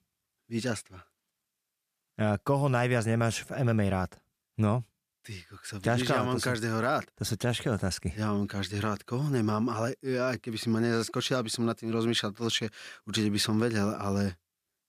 Výťazstva. koho najviac nemáš v MMA rád? No. Ty, sa vyjúš, Ťažká, ja mám každého sú, rád. To sú, to sú ťažké otázky. Ja mám každého rád, koho nemám, ale aj ja, keby si ma nezaskočil, aby som nad tým rozmýšľal dlhšie, určite by som vedel, ale